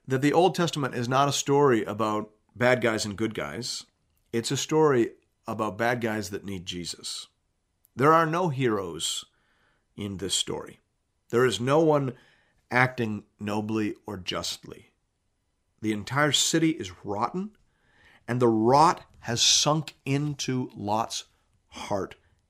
that the Old Testament is not a story about bad guys and good guys, it's a story about bad guys that need Jesus. There are no heroes in this story, there is no one acting nobly or justly. The entire city is rotten, and the rot has sunk into Lot's heart